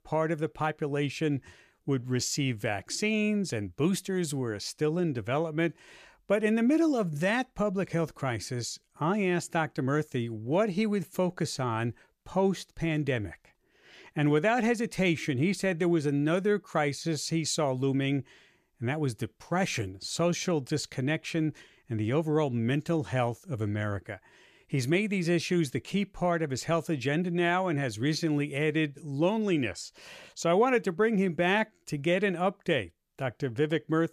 part of the population would receive vaccines, and boosters were still in development. But in the middle of that public health crisis, I asked Dr. Murthy what he would focus on post pandemic. And without hesitation, he said there was another crisis he saw looming, and that was depression, social disconnection, and the overall mental health of America. He's made these issues the key part of his health agenda now and has recently added loneliness. So I wanted to bring him back to get an update dr vivek